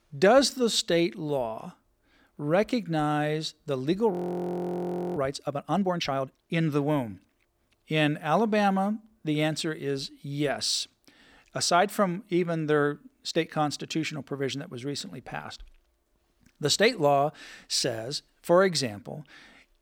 does the state law recognize the legal rights of an unborn child in the womb? In Alabama, the answer is yes, aside from even their state constitutional provision that was recently passed. The state law says, for example,